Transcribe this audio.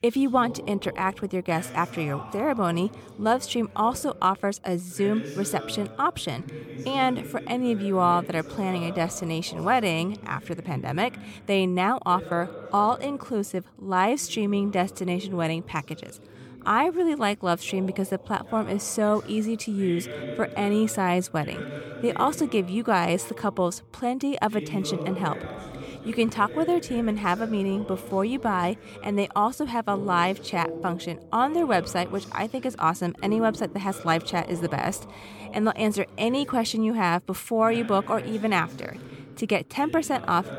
If you want to interact with your guests after your ceremony, LoveStream also offers a Zoom reception option. And for any of you all that are planning a destination wedding after the pandemic, they now offer. All inclusive live streaming destination wedding packages. I really like LoveStream because the platform is so easy to use for any size wedding. They also give you guys, the couples, plenty of attention and help. You can talk with their team and have a meeting before you buy. And they also have a live chat function on their website, which I think is awesome. Any website that has live chat is the best. And they'll answer any question you have before you book or even after. To get 10% off